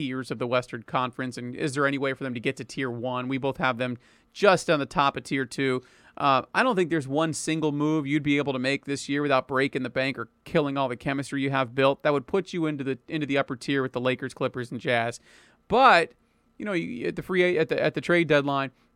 of the Western Conference, and is there any way for them to get to Tier One? We both have them just on the top of Tier Two. Uh, I don't think there's one single move you'd be able to make this year without breaking the bank or killing all the chemistry you have built that would put you into the into the upper tier with the Lakers, Clippers, and Jazz. But you know, you, at the free at the at the trade deadline,